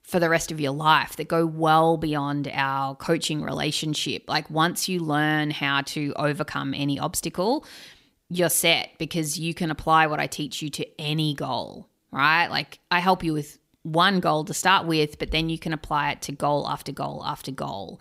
for the rest of your life that go well beyond our coaching relationship like once you learn how to overcome any obstacle you're set because you can apply what i teach you to any goal right like i help you with one goal to start with but then you can apply it to goal after goal after goal